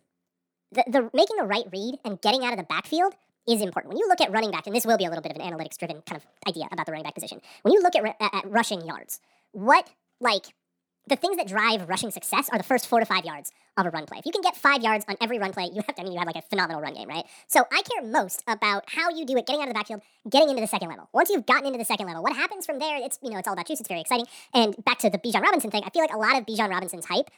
the the making the right read and getting out of the backfield is important. When you look at running backs, and this will be a little bit of an analytics driven kind of idea about the running back position. When you look at at, at rushing yards, what like. The things that drive rushing success are the first four to five yards of a run play. If you can get five yards on every run play, you have to, I mean, you have like a phenomenal run game, right? So I care most about how you do it, getting out of the backfield getting into the second level. Once you've gotten into the second level, what happens from there, it's, you know, it's all about juice, it's very exciting. And back to the Bijan Robinson thing, I feel like a lot of Bijan Robinson's hype,